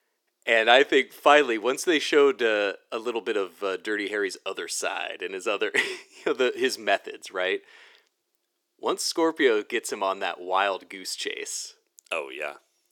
And I think finally, once they showed uh, a little bit of uh, Dirty Harry's other side and his other you know, the his methods, right? Once Scorpio gets him on that wild goose chase, oh yeah,